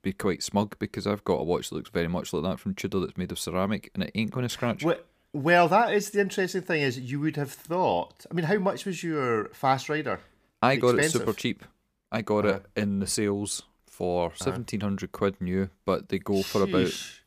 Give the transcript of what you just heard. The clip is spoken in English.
be quite smug because I've got a watch that looks very much like that from Tudor that's made of ceramic and it ain't gonna scratch. What? Well, that is the interesting thing. Is you would have thought. I mean, how much was your Fast Rider? I Expensive? got it super cheap. I got uh, it in the sales for uh, seventeen hundred quid new, but they go for sheesh. about